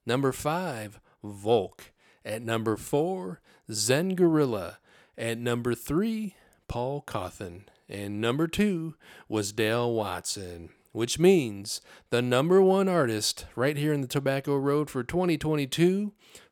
Number 5, Volk. At number 4, Zen Gorilla. At number 3, Paul Cawthon. And number 2 was Dale Watson which means the number 1 artist right here in the tobacco road for